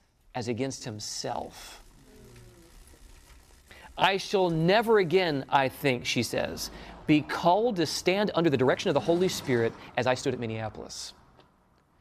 as against himself. I shall never again, I think, she says, be called to stand under the direction of the Holy Spirit as I stood at Minneapolis.